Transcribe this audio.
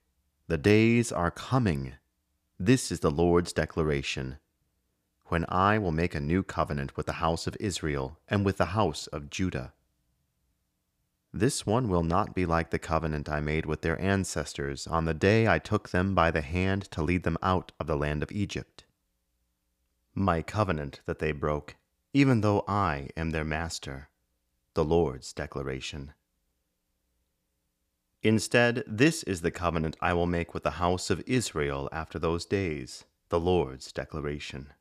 the days are coming, this is the Lord's declaration, when I will make a new covenant with the house of Israel and with the house of Judah. This one will not be like the covenant I made with their ancestors on the day I took them by the hand to lead them out of the land of Egypt. My covenant that they broke, even though I am their master, the Lord's declaration. Instead, this is the covenant I will make with the house of Israel after those days, the Lord's declaration.